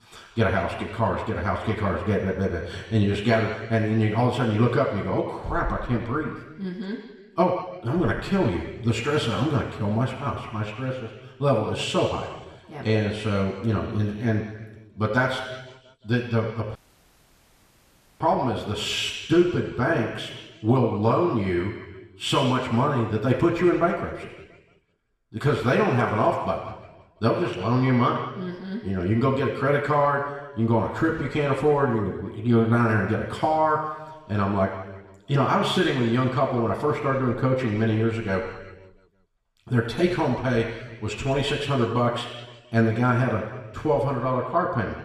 get a house, get cars, get a house, get cars, get, blah, blah, blah. And you just gather, and then you, all of a sudden you look up and you go, oh, crap, I can't breathe. Mm-hmm. Oh, I'm going to kill you. The stress. I'm going to kill my spouse. My stress level is so high, yep. and so you know. And, and but that's the the the problem is the stupid banks will loan you so much money that they put you in bankruptcy because they don't have an off button. They'll just loan you money. Mm-hmm. You know, you can go get a credit card. You can go on a trip you can't afford. You can, go, you can go down here and get a car. And I'm like, you know, I was sitting with a young couple when I first started doing coaching many years ago. Their take-home pay was twenty-six hundred bucks, and the guy had a twelve hundred dollar car payment,